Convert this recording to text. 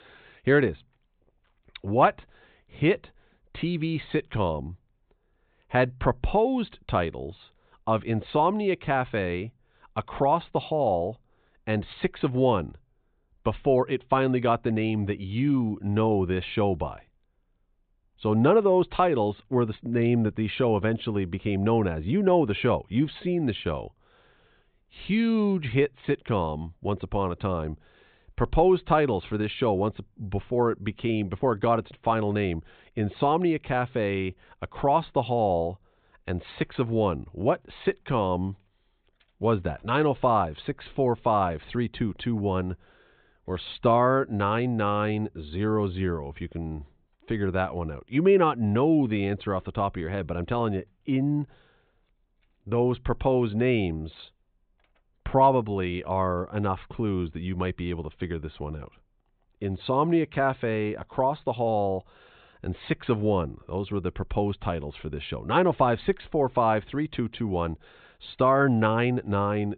Here it is. What hit TV sitcom had proposed titles of Insomnia Cafe, Across the Hall, and Six of One before it finally got the name that you know this show by? So none of those titles were the name that the show eventually became known as. You know the show, you've seen the show. Huge hit sitcom once upon a time. Proposed titles for this show once before it became, before it got its final name Insomnia Cafe, Across the Hall, and Six of One. What sitcom was that? 905 645 3221 or star 9900, if you can figure that one out. You may not know the answer off the top of your head, but I'm telling you, in those proposed names, probably are enough clues that you might be able to figure this one out insomnia cafe across the hall and six of one those were the proposed titles for this show 9056453221 star